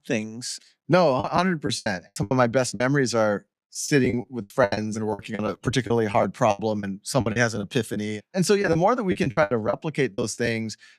things? No, 100%. Some of my best memories are sitting with friends and working on a particularly hard problem and somebody has an epiphany. And so, yeah, the more that we can try to replicate those things,